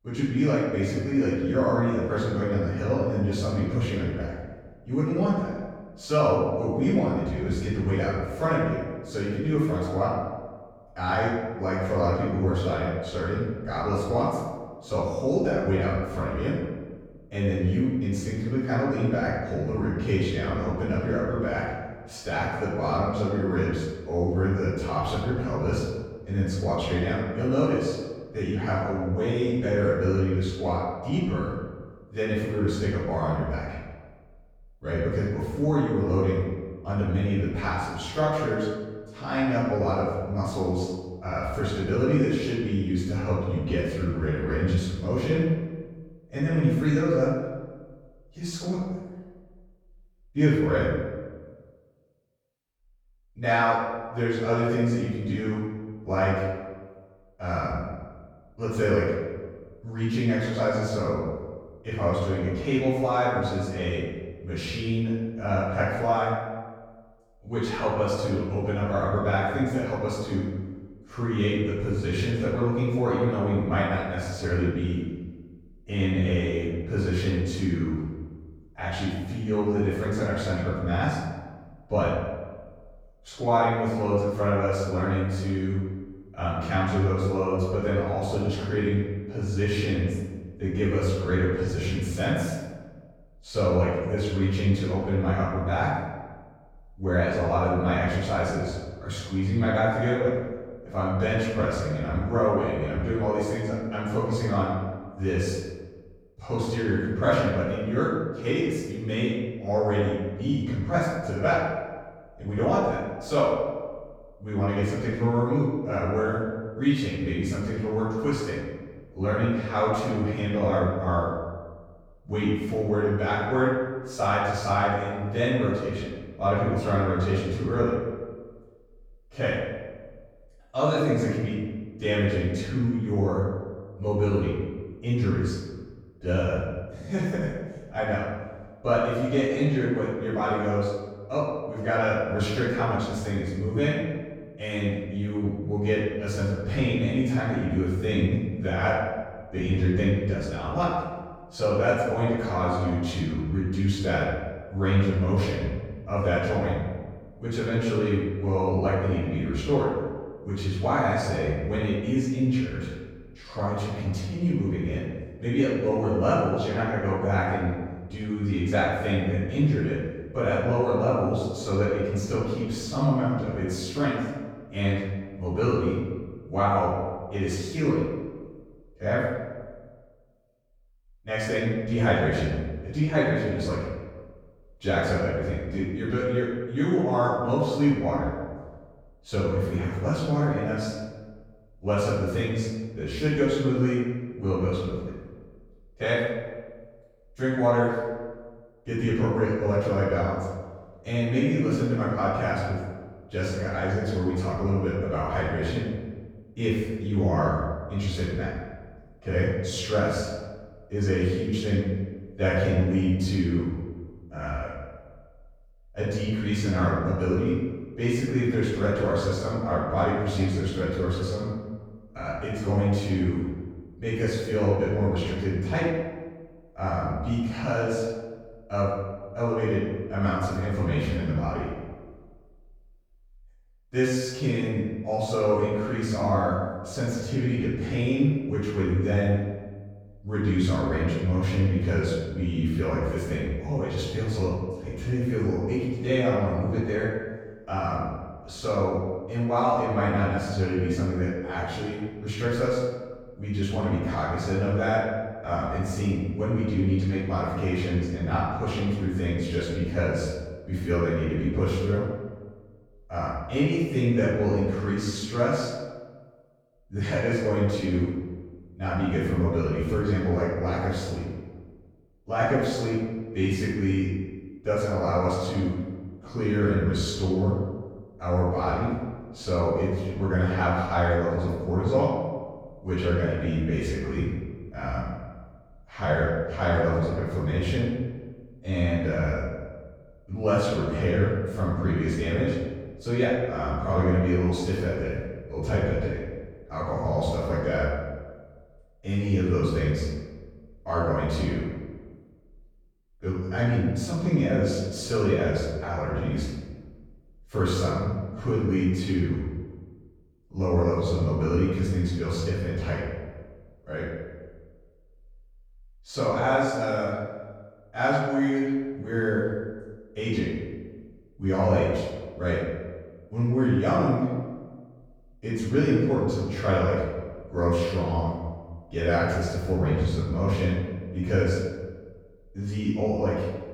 which would be like basically like you're already the person going down the hill and then just somebody pushing on your back. You wouldn't want that. So, what we want to do is get the weight out in front of you so you can do a front squat. I like for a lot of people who are starting, starting goblet squats. So, hold that weight out in front of you and then you instinctively kind of lean back, pull the rib cage down, open up your upper back, stack the bottoms of your ribs over the tops of your pelvis and then squat straight down. You'll notice that you have a way better ability to squat deeper than if we were to stick a bar on your back, right? Because before you were loading onto many of the passive structures, tying up a lot of muscles uh, for stability that should be used to help you get through greater ranges of motion, and then when you free those up, you squat better. Beautiful, right? Now there's other things that you can do, like, um. Let's say, like reaching exercises. So, if I was doing a cable fly versus a machine uh, pec fly, which help us to open up our upper back, things that help us to create the positions that we're looking for, even though we might not necessarily be in a position to actually feel the difference in our center of mass. But squatting with loads in front of us, learning to Um, Counter those loads, but then also just creating positions that give us greater position sense. So, like this reaching to open my upper back, whereas a lot of my exercises are squeezing my back together. Like if I'm bench pressing and I'm rowing and I'm doing all these things, I'm focusing on this posterior compression. But in your case, you may already be compressed to the back and we don't want that. So, we want to get some things where we're, uh, we're reaching, maybe some things where we're twisting, learning how to handle our, our weight forward and backward, side to side, and then rotation. A lot of people start on rotation too early. Okay. Other things that can be damaging to your mobility injuries. Duh. I know. But if you get injured, what your body goes, oh, we've got to restrict how much this thing is moving. And you will get a sense of pain anytime that you do a thing that the injured thing does not like. So that's going to cause you to reduce that range of motion of that joint, which eventually will likely need to be restored. Which is why I say when it is injured, try to continue moving it. Maybe at lower levels, you're not going to go back and do the exact thing that injured it, but at lower levels so that it can still keep some amount of its strength. And mobility while it is healing. Okay. Next thing dehydration. Dehydration just like jacks up everything. Dude, you're, but you're, you are mostly water. So if we have less water in us, less of the things that should go smoothly will go smoothly. Okay. Drink water, get the appropriate electrolyte balance, and maybe listen to my podcast with jessica isaacs where we talk a little bit about hydration if you are interested in that okay stress is a huge thing that can lead to uh, a decrease in our ability basically if there's threat to our system our body perceives there's threat to our system uh, it's going to make us feel a bit more restricted and tight um, because of elevated amounts of inflammation in the body this can also increase our sensitivity to pain, which would then reduce our range of motion because we feel like this thing, oh, it just feels a little tight today. It feels a little achy today. I don't want to move it there. Um, so, and while it might not necessarily be something that actually restricts us, we just want to be cognizant of that um, and seeing when we do need to make modifications and not pushing through things just because we feel they need to be pushed through. Um, anything that will increase stress, that is going to not be good for mobility. For example, like lack of sleep. Lack of sleep basically doesn't allow us to clear and restore our body. So it's we're gonna have higher levels of cortisol, which are gonna be basically um, higher higher levels of inflammation and uh, less repair from previous damage. So, yeah, I'm um, probably going to be a little stiff that day, a little tight that day. Alcohol, stuff like that. Any of those things are going to, build. I mean, something as silly as allergies for some could lead to lower levels of mobility because things feel stiff and tight, right? So as uh, as we we're aging, we all age, right? when we're young it's really important to try to like grow strong get access to full ranges of motion because the old like